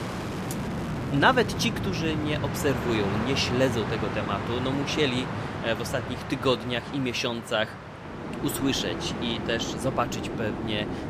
Nawet ci, którzy nie obserwują, nie śledzą tego tematu, no musieli w ostatnich tygodniach i miesiącach usłyszeć i też zobaczyć pewnie